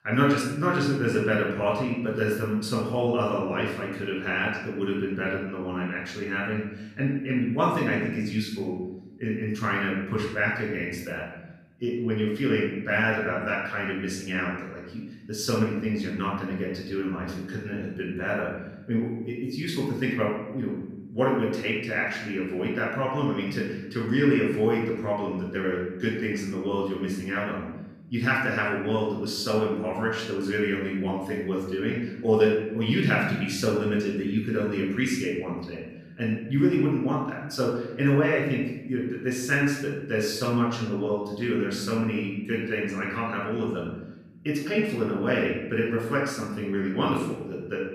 I'm not just not just that there's a better party, but there's some, some whole other life I could have had that would have been better than the one I'm actually having. And I mean, one thing I think is useful in, in trying to push back against that it, when you're feeling bad about that kind of missing out that like you there's so many things you're not going to get to do in life and couldn't it have been better? I mean, it's useful to think about you know. What it would take to actually avoid that problem—I mean, to, to really avoid the problem that there are good things in the world you're missing out on—you'd have to have a world that was so impoverished there was really only one thing worth doing, or that, or you'd have to be so limited that you could only appreciate one thing, and you really wouldn't want that. So, in a way, I think you know, th- this sense that there's so much in the world to do and there's so many good things, and I can't have all of them. It's painful in a way, but it reflects something really wonderful that that